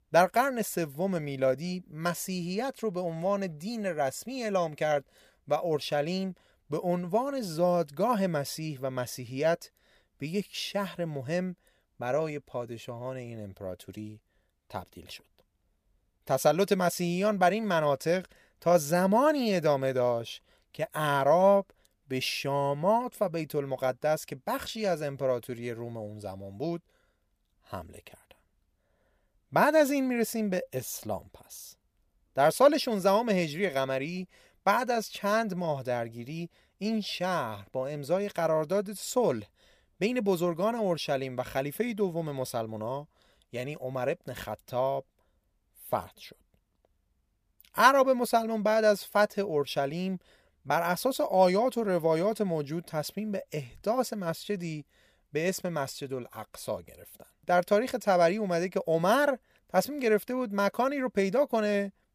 در قرن سوم میلادی مسیحیت را به عنوان دین رسمی اعلام کرد و اورشلیم به عنوان زادگاه مسیح و مسیحیت به یک شهر مهم برای پادشاهان این امپراتوری تبدیل شد. تسلط مسیحیان بر این مناطق تا زمانی ادامه داشت که اعراب به شامات و بیت المقدس که بخشی از امپراتوری روم اون زمان بود حمله کردند. بعد از این میرسیم به اسلام پس در سال 16 هجری قمری بعد از چند ماه درگیری این شهر با امضای قرارداد صلح بین بزرگان اورشلیم و خلیفه دوم مسلمان یعنی عمر ابن خطاب فتح شد عرب مسلمان بعد از فتح اورشلیم بر اساس آیات و روایات موجود تصمیم به احداث مسجدی به اسم مسجد گرفتند. گرفتن در تاریخ تبری اومده که عمر تصمیم گرفته بود مکانی رو پیدا کنه